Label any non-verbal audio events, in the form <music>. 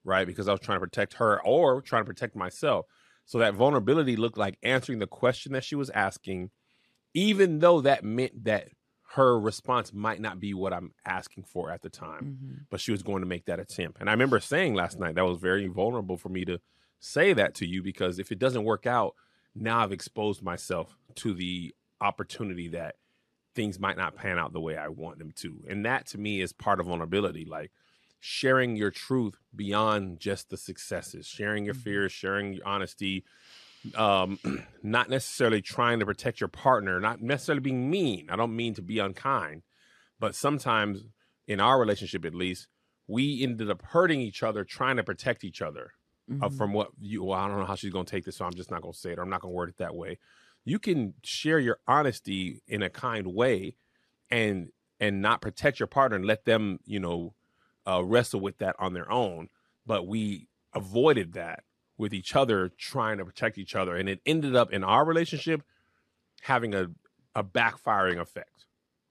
right because I was trying to protect her or trying to protect myself so that vulnerability looked like answering the question that she was asking even though that meant that her response might not be what I'm asking for at the time mm-hmm. but she was going to make that attempt and I remember saying last night that was very vulnerable for me to say that to you because if it doesn't work out now I've exposed myself to the opportunity that things might not pan out the way I want them to and that to me is part of vulnerability like sharing your truth beyond just the successes sharing your fears sharing your honesty um, <clears throat> not necessarily trying to protect your partner not necessarily being mean i don't mean to be unkind but sometimes in our relationship at least we ended up hurting each other trying to protect each other mm-hmm. from what you well i don't know how she's going to take this so i'm just not going to say it or i'm not going to word it that way you can share your honesty in a kind way and and not protect your partner and let them you know uh wrestle with that on their own but we avoided that with each other trying to protect each other and it ended up in our relationship having a a backfiring effect